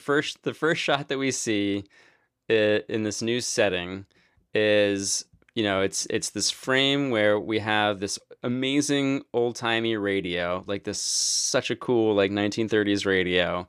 first the first shot that we see in this new setting is you know it's it's this frame where we have this amazing old-timey radio like this such a cool like 1930s radio